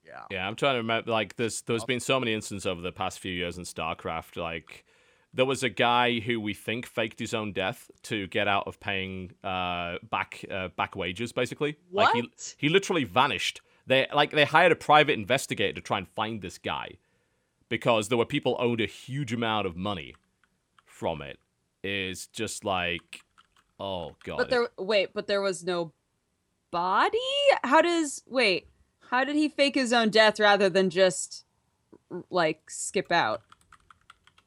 Yeah. yeah, I'm trying to remember. Like, there's, there's been so many incidents over the past few years in Starcraft. Like, there was a guy who we think faked his own death to get out of paying uh, back uh, back wages. Basically, what? like he, he literally vanished. They like they hired a private investigator to try and find this guy because there were people owed a huge amount of money from it. Is just like, oh god. But there wait, but there was no body. How does wait? how did he fake his own death rather than just like skip out